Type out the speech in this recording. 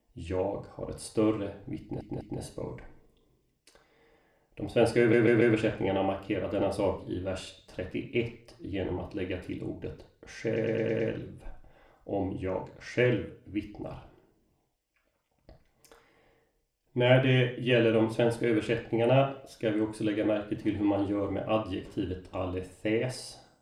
Jag har ett större vittnesbörd. De svenska översättningarna markerar denna sak i vers 31 genom att lägga till ordet själv. Om jag själv vittnar. När det gäller de svenska översättningarna ska vi också lägga märke till hur man gör med adjektivet alethäs.